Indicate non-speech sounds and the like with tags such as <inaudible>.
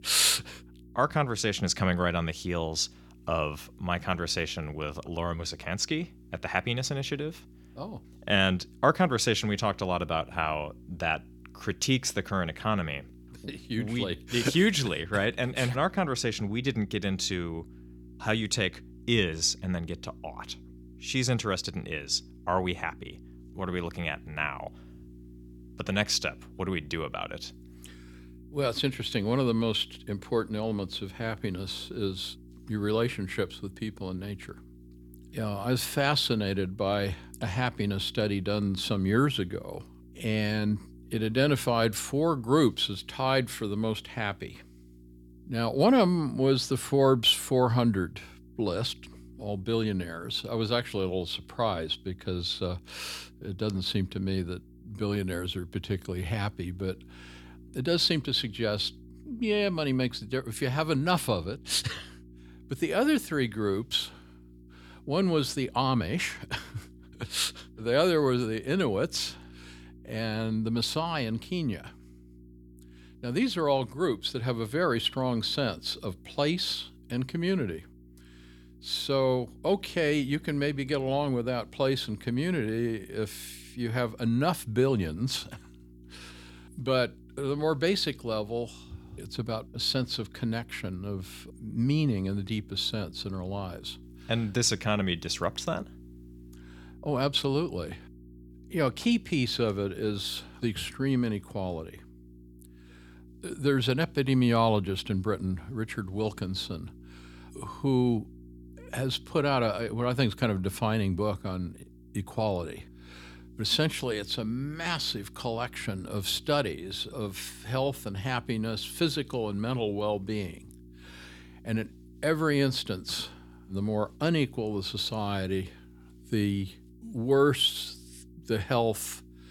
<laughs> our conversation is coming right on the heels of my conversation with Laura Musikansky at the Happiness Initiative. Oh. And our conversation, we talked a lot about how that critiques the current economy. Hugely, we, hugely, right? And and in our conversation, we didn't get into how you take is and then get to ought. She's interested in is. Are we happy? What are we looking at now? But the next step: what do we do about it? Well, it's interesting. One of the most important elements of happiness is your relationships with people and nature. Yeah, you know, I was fascinated by a happiness study done some years ago, and it identified four groups as tied for the most happy. Now, one of them was the Forbes 400 list, all billionaires. I was actually a little surprised because uh, it doesn't seem to me that billionaires are particularly happy, but it does seem to suggest, yeah, money makes a difference if you have enough of it. <laughs> but the other three groups, one was the Amish, <laughs> the other was the Inuits, and the Maasai in Kenya. Now, these are all groups that have a very strong sense of place and community. So, okay, you can maybe get along without place and community if you have enough billions. <laughs> but the more basic level, it's about a sense of connection, of meaning in the deepest sense in our lives. And this economy disrupts that? Oh, absolutely you know a key piece of it is the extreme inequality there's an epidemiologist in britain richard wilkinson who has put out a what i think is kind of a defining book on equality but essentially it's a massive collection of studies of health and happiness physical and mental well-being and in every instance the more unequal the society the worse the health,